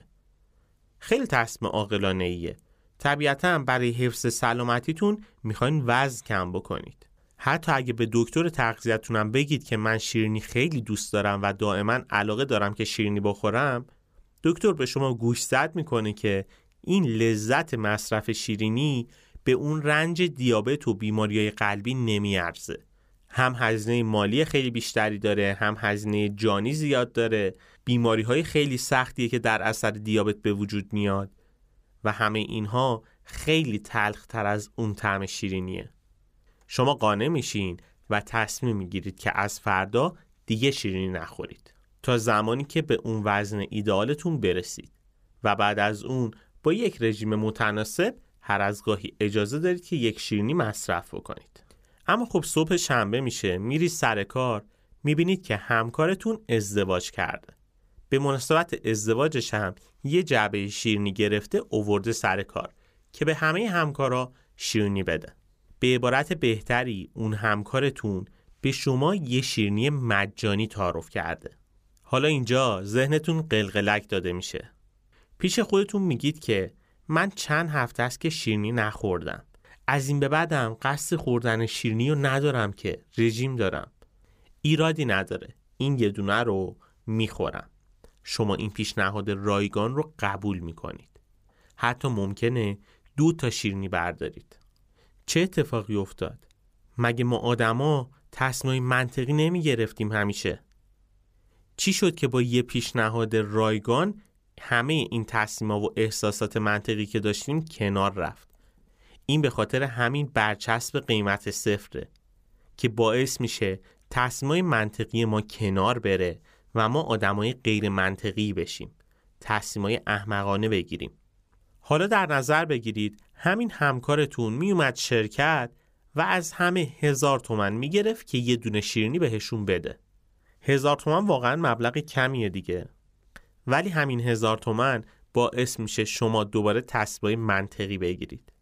خیلی تصمیم آقلانه ایه طبیعتا برای حفظ سلامتیتون میخواین وزن کم بکنید حتی اگه به دکتر تغذیه‌تونم بگید که من شیرینی خیلی دوست دارم و دائما علاقه دارم که شیرینی بخورم دکتر به شما گوش میکنه که این لذت مصرف شیرینی به اون رنج دیابت و بیماری های قلبی نمیارزه هم هزینه مالی خیلی بیشتری داره هم هزینه جانی زیاد داره بیماری های خیلی سختیه که در اثر دیابت به وجود میاد و همه اینها خیلی تلختر از اون طعم شیرینیه شما قانه میشین و تصمیم میگیرید که از فردا دیگه شیرینی نخورید تا زمانی که به اون وزن ایدالتون برسید و بعد از اون با یک رژیم متناسب هر از گاهی اجازه دارید که یک شیرینی مصرف بکنید اما خب صبح شنبه میشه میرید سر کار میبینید که همکارتون ازدواج کرده به مناسبت ازدواجش هم یه جعبه شیرنی گرفته اوورده سر کار که به همه همکارا شیرنی بده. به عبارت بهتری اون همکارتون به شما یه شیرنی مجانی تعارف کرده. حالا اینجا ذهنتون قلقلک داده میشه. پیش خودتون میگید که من چند هفته است که شیرنی نخوردم. از این به بعدم قصد خوردن شیرنی رو ندارم که رژیم دارم. ایرادی نداره. این یه دونه رو میخورم. شما این پیشنهاد رایگان رو قبول می‌کنید. حتی ممکنه دو تا شیرنی بردارید. چه اتفاقی افتاد؟ مگه ما آدما تصمیم منطقی نمی گرفتیم همیشه؟ چی شد که با یه پیشنهاد رایگان همه این تصمیم و احساسات منطقی که داشتیم کنار رفت؟ این به خاطر همین برچسب قیمت صفره که باعث میشه تصمیم منطقی ما کنار بره و ما آدمای غیر منطقی بشیم تصمیم های احمقانه بگیریم حالا در نظر بگیرید همین همکارتون میومد شرکت و از همه هزار تومن میگرفت که یه دونه شیرینی بهشون بده هزار تومن واقعا مبلغ کمیه دیگه ولی همین هزار تومن با اسم میشه شما دوباره تصمیم منطقی بگیرید